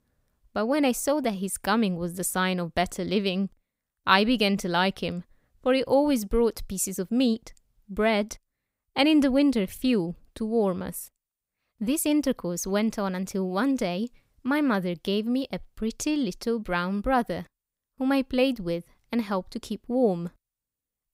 But when I saw that his coming was the sign of better living, I began to like him, for he always brought pieces of meat, bread, and in the winter fuel to warm us. This intercourse went on until one day my mother gave me a pretty little brown brother. Whom I played with and helped to keep warm.